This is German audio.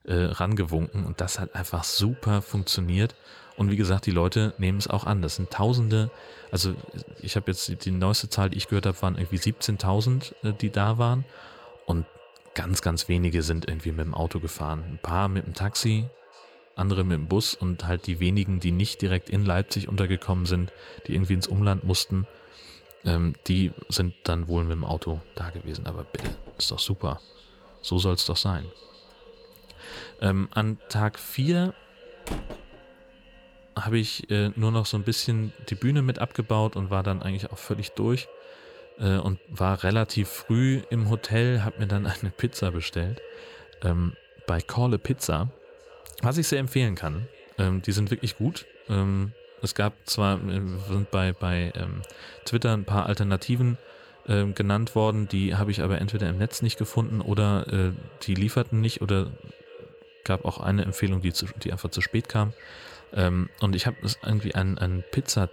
äh, rangewunken und das hat einfach super funktioniert und wie gesagt, die Leute nehmen es auch an, das sind Tausende, also ich habe jetzt die, die neueste Zahl, die ich gehört habe, waren irgendwie 17.000, äh, die da waren und ganz, ganz wenige sind irgendwie mit dem Auto gefahren, ein paar mit dem Taxi. Andere mit dem Bus und halt die wenigen, die nicht direkt in Leipzig untergekommen sind, die irgendwie ins Umland mussten, ähm, die sind dann wohl mit dem Auto da gewesen. Aber bitte, ist doch super. So soll es doch sein. Ähm, an Tag 4 habe ich äh, nur noch so ein bisschen die Bühne mit abgebaut und war dann eigentlich auch völlig durch äh, und war relativ früh im Hotel, habe mir dann eine Pizza bestellt. Ähm, bei Call a Pizza. Was ich sehr empfehlen kann, die sind wirklich gut. Es gab zwar, sind bei, bei Twitter ein paar Alternativen genannt worden, die habe ich aber entweder im Netz nicht gefunden oder die lieferten nicht oder gab auch eine Empfehlung, die, zu, die einfach zu spät kam. Ähm, und ich habe irgendwie einen, einen